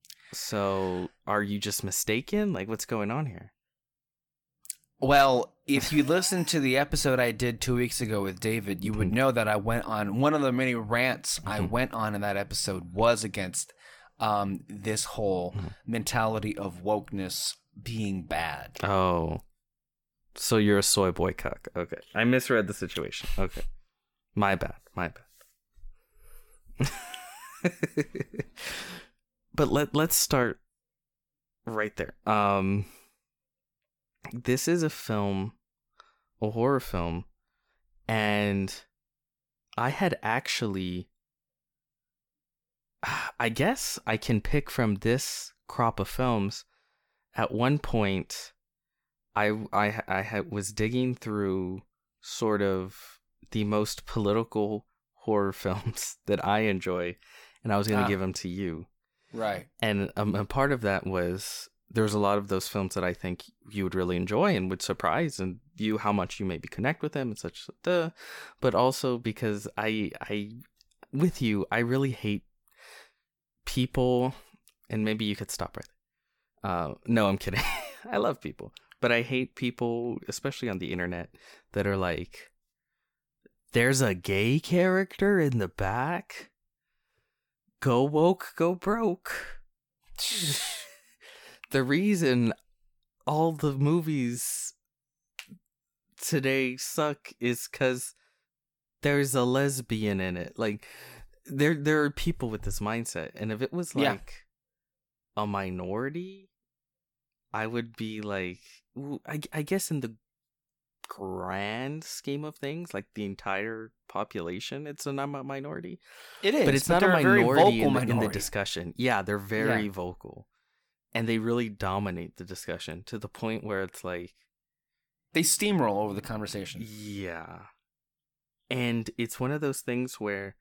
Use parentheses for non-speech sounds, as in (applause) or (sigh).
So, are you just mistaken? Like what's going on here? Well, if you (laughs) listen to the episode I did two weeks ago with David, you would know that I went on one of the many rants I went on in that episode was against um this whole mentality of wokeness being bad. Oh, so you're a soy boy cuck okay. I misread the situation, okay, my bad, my bad. (laughs) (laughs) but let let's start right there. Um this is a film, a horror film, and I had actually I guess I can pick from this crop of films. At one point I I I had, was digging through sort of the most political horror films that I enjoy. And I was going to ah. give them to you, right? And um, a part of that was there was a lot of those films that I think you would really enjoy and would surprise and you how much you maybe connect with them and such. Duh. But also because I, I, with you, I really hate people. And maybe you could stop right. There. Uh, no, I'm kidding. (laughs) I love people, but I hate people, especially on the internet that are like, "There's a gay character in the back." go woke go broke (laughs) the reason all the movies today suck is because there's a lesbian in it like there there are people with this mindset and if it was like yeah. a minority i would be like i, I guess in the Grand scheme of things, like the entire population, it's a non- minority. It is, but it's but not a minority in, the, minority in the discussion. Yeah, they're very yeah. vocal and they really dominate the discussion to the point where it's like they steamroll over the conversation. Yeah. And it's one of those things where